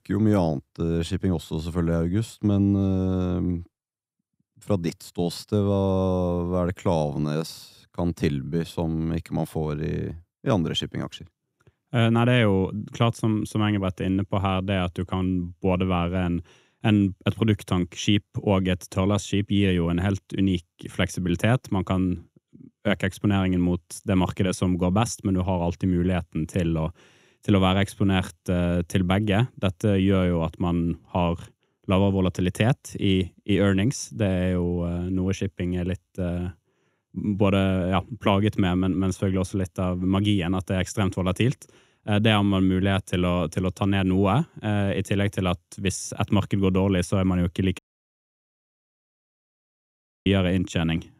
jo mye annet eh, shipping også, selvfølgelig, i August. Men eh, fra ditt ståsted, hva, hva er det Klavenes kan tilby som ikke man får i, i andre shippingaksjer? Eh, nei, det er jo klart, som, som Engelbrett er inne på her, det at du kan både være en, en, et produkttankskip og et tørrlesskip, gir jo en helt unik fleksibilitet. Man kan øke eksponeringen mot det markedet som går best, men du har alltid muligheten til å til til å være eksponert uh, til begge. Dette gjør jo at man har lavere volatilitet i, i earnings. Det er jo uh, noe Shipping er litt uh, både ja, plaget med, men, men selvfølgelig også litt av magien, at det er ekstremt volatilt. Uh, det har man mulighet til å, til å ta ned noe, uh, i tillegg til at hvis et marked går dårlig, så er man jo ikke like høyere inntjening.